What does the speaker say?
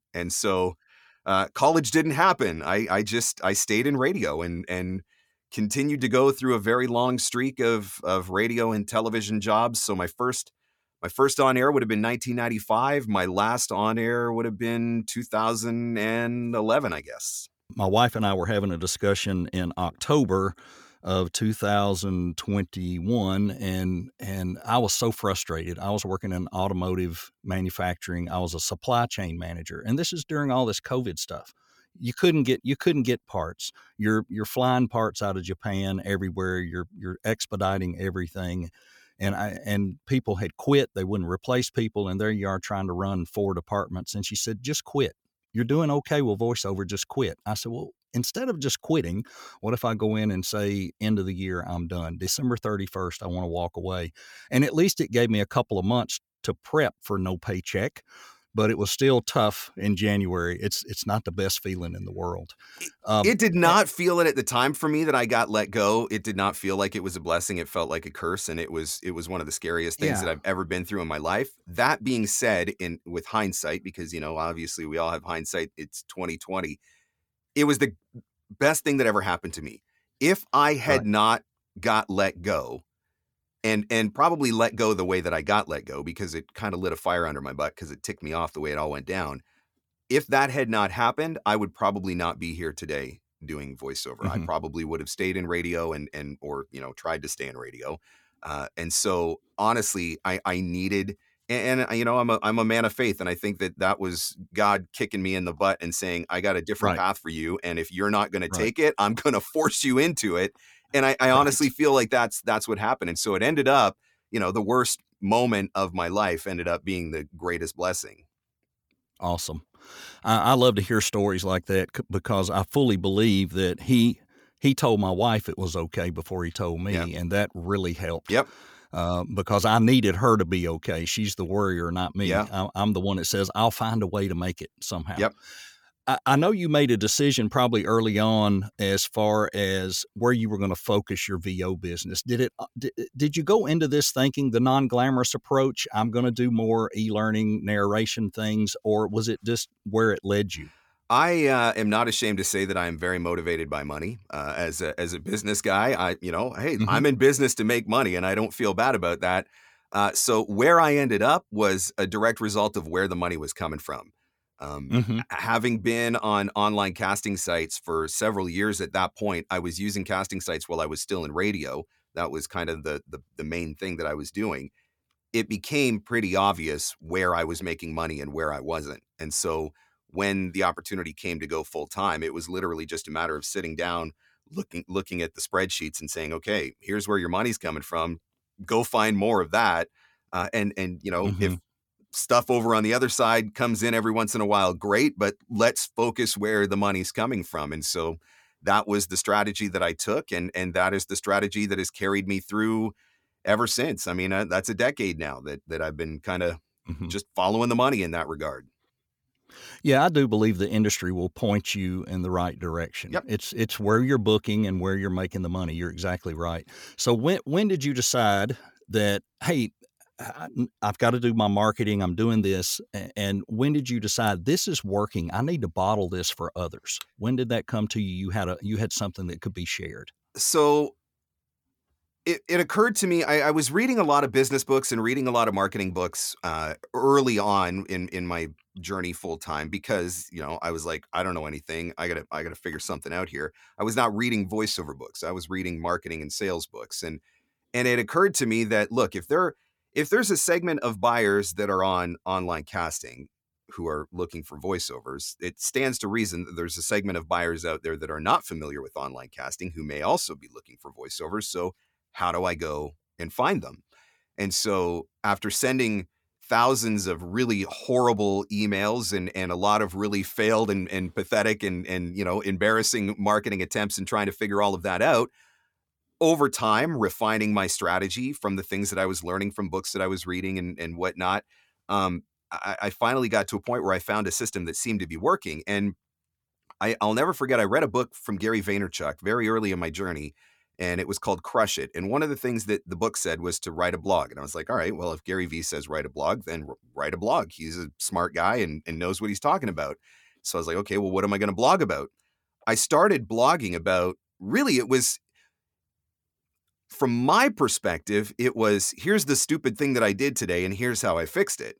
and so. Uh college didn't happen. I I just I stayed in radio and and continued to go through a very long streak of of radio and television jobs. So my first my first on air would have been 1995. My last on air would have been 2011, I guess. My wife and I were having a discussion in October of two thousand twenty one and and I was so frustrated. I was working in automotive manufacturing. I was a supply chain manager. And this is during all this COVID stuff. You couldn't get you couldn't get parts. You're you're flying parts out of Japan everywhere, you're you're expediting everything. And I and people had quit. They wouldn't replace people, and there you are trying to run four departments. And she said, Just quit. You're doing okay with well, voiceover, just quit. I said, Well, Instead of just quitting, what if I go in and say, end of the year, I'm done december thirty first, I want to walk away. And at least it gave me a couple of months to prep for no paycheck, but it was still tough in january. it's It's not the best feeling in the world. Um, it, it did not that, feel it at the time for me that I got let go. It did not feel like it was a blessing. It felt like a curse, and it was it was one of the scariest things yeah. that I've ever been through in my life. That being said, in with hindsight, because you know, obviously we all have hindsight, it's twenty twenty. It was the best thing that ever happened to me. If I had right. not got let go and and probably let go the way that I got let go because it kind of lit a fire under my butt because it ticked me off the way it all went down. If that had not happened, I would probably not be here today doing voiceover. Mm-hmm. I probably would have stayed in radio and and or, you know, tried to stay in radio. Uh, and so honestly, i I needed. And, and you know I'm a I'm a man of faith, and I think that that was God kicking me in the butt and saying I got a different right. path for you, and if you're not going right. to take it, I'm going to force you into it. And I, I right. honestly feel like that's that's what happened. And so it ended up, you know, the worst moment of my life ended up being the greatest blessing. Awesome, I, I love to hear stories like that because I fully believe that he he told my wife it was okay before he told me, yeah. and that really helped. Yep uh because i needed her to be okay she's the warrior not me yeah. I, i'm the one that says i'll find a way to make it somehow Yep. i, I know you made a decision probably early on as far as where you were going to focus your vo business did it did, did you go into this thinking the non-glamorous approach i'm going to do more e-learning narration things or was it just where it led you I uh, am not ashamed to say that I am very motivated by money. Uh, as a, as a business guy, I you know, hey, mm-hmm. I'm in business to make money, and I don't feel bad about that. Uh, so where I ended up was a direct result of where the money was coming from. Um, mm-hmm. Having been on online casting sites for several years, at that point, I was using casting sites while I was still in radio. That was kind of the the, the main thing that I was doing. It became pretty obvious where I was making money and where I wasn't, and so when the opportunity came to go full time it was literally just a matter of sitting down looking looking at the spreadsheets and saying okay here's where your money's coming from go find more of that uh, and and you know mm-hmm. if stuff over on the other side comes in every once in a while great but let's focus where the money's coming from and so that was the strategy that i took and and that is the strategy that has carried me through ever since i mean uh, that's a decade now that that i've been kind of mm-hmm. just following the money in that regard yeah, I do believe the industry will point you in the right direction. Yep. It's it's where you're booking and where you're making the money. You're exactly right. So, when, when did you decide that, hey, I've got to do my marketing? I'm doing this. And when did you decide this is working? I need to bottle this for others. When did that come to you? You had a you had something that could be shared. So, it, it occurred to me, I, I was reading a lot of business books and reading a lot of marketing books uh, early on in, in my journey full time because you know i was like i don't know anything i got to i got to figure something out here i was not reading voiceover books i was reading marketing and sales books and and it occurred to me that look if there if there's a segment of buyers that are on online casting who are looking for voiceovers it stands to reason that there's a segment of buyers out there that are not familiar with online casting who may also be looking for voiceovers so how do i go and find them and so after sending thousands of really horrible emails and, and a lot of really failed and, and pathetic and, and you know embarrassing marketing attempts and trying to figure all of that out over time refining my strategy from the things that i was learning from books that i was reading and, and whatnot um, I, I finally got to a point where i found a system that seemed to be working and I, i'll never forget i read a book from gary vaynerchuk very early in my journey and it was called Crush It. And one of the things that the book said was to write a blog. And I was like, all right, well, if Gary Vee says write a blog, then write a blog. He's a smart guy and, and knows what he's talking about. So I was like, okay, well, what am I going to blog about? I started blogging about really, it was from my perspective, it was here's the stupid thing that I did today, and here's how I fixed it.